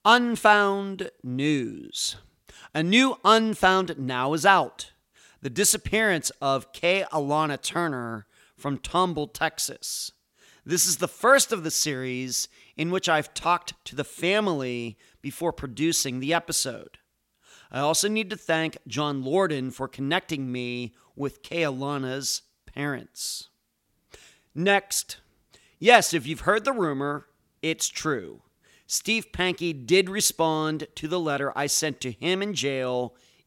Unfound news, a new unfound now is out. The disappearance of Kay Alana Turner from Tumble, Texas. This is the first of the series in which I've talked to the family before producing the episode. I also need to thank John Lorden for connecting me with Kay Alana's parents. Next, yes, if you've heard the rumor, it's true. Steve Pankey did respond to the letter I sent to him in jail